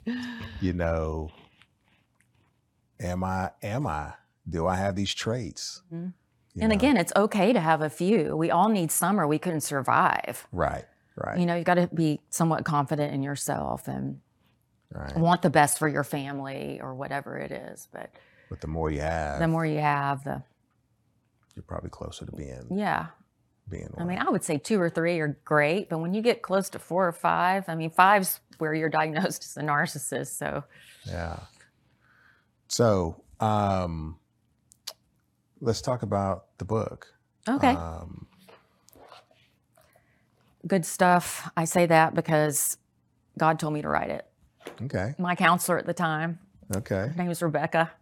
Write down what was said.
you know, am I? Am I? Do I have these traits? Mm-hmm. You and know. again it's okay to have a few we all need summer we couldn't survive right right you know you have got to be somewhat confident in yourself and right. want the best for your family or whatever it is but, but the more you have the more you have the you're probably closer to being yeah being one. i mean i would say two or three are great but when you get close to four or five i mean five's where you're diagnosed as a narcissist so yeah so um Let's talk about the book. Okay. Um, Good stuff. I say that because God told me to write it. Okay. My counselor at the time. Okay. Her name is Rebecca.